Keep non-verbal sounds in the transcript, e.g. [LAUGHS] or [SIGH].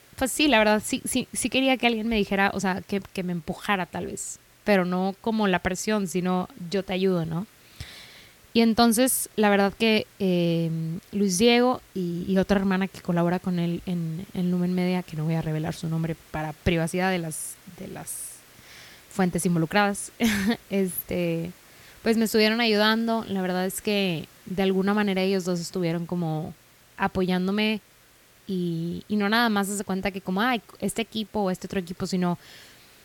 Pues sí, la verdad, sí, sí, sí quería que alguien me dijera, o sea, que, que me empujara tal vez, pero no como la presión, sino yo te ayudo, ¿no? Y entonces, la verdad que eh, Luis Diego y, y otra hermana que colabora con él en, en Lumen Media, que no voy a revelar su nombre para privacidad de las, de las fuentes involucradas, [LAUGHS] este, pues me estuvieron ayudando, la verdad es que de alguna manera ellos dos estuvieron como apoyándome. Y, y no nada más hace cuenta que como ay ah, este equipo o este otro equipo sino